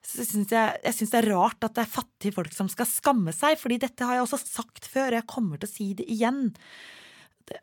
så syns jeg jeg synes det er rart at det er fattige folk som skal skamme seg. fordi dette har jeg også sagt før, jeg kommer til å si det igjen.